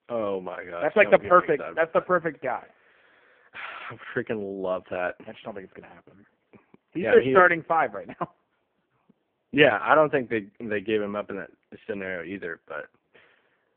Oh my gosh, that's like no the perfect that's the that. perfect guy. I freaking love that. I just don't think it's gonna happen. He's yeah, their starting he, five right now. Yeah, I don't think they they gave him up in that scenario either, but.